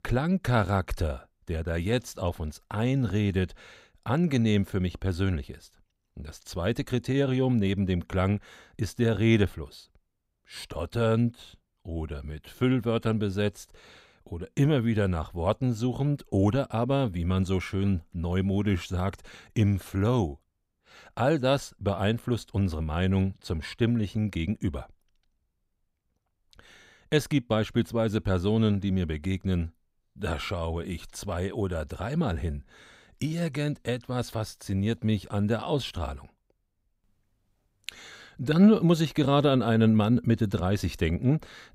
Klangcharakter, der da jetzt auf uns einredet, angenehm für mich persönlich ist. Das zweite Kriterium neben dem Klang ist der Redefluss. Stotternd oder mit Füllwörtern besetzt oder immer wieder nach Worten suchend oder aber, wie man so schön neumodisch sagt, im Flow. All das beeinflusst unsere Meinung zum Stimmlichen gegenüber. Es gibt beispielsweise Personen, die mir begegnen da schaue ich zwei oder dreimal hin, Irgendetwas fasziniert mich an der Ausstrahlung. Dann muss ich gerade an einen Mann Mitte 30 denken,